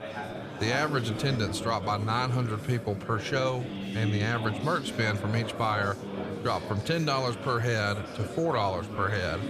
The average attendance dropped by 900 people per show, and the average merch spend from each buyer dropped from $10 per head to $4 per head.